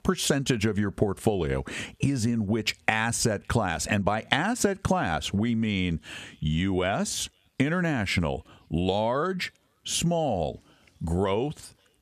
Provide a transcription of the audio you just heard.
percentage of your portfolio is in which asset class. And by asset class, we mean U.S., international, large, small, growth,